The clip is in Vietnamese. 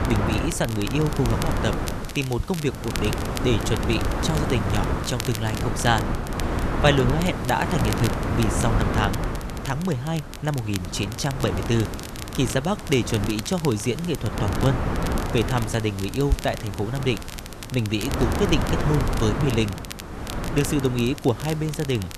Bình Vĩ dặn người yêu cố gắng học tập, tìm một công việc ổn định để chuẩn bị cho gia đình nhỏ trong tương lai không xa. Vài lời hứa hẹn đã thành hiện thực vì sau năm tháng, tháng 12 năm 1974, khi ra Bắc để chuẩn bị cho hội diễn nghệ thuật toàn quân, về thăm gia đình người yêu tại thành phố Nam Định, Minh Vĩ cũng quyết định kết hôn với Mì Linh. Được sự đồng ý của hai bên gia đình,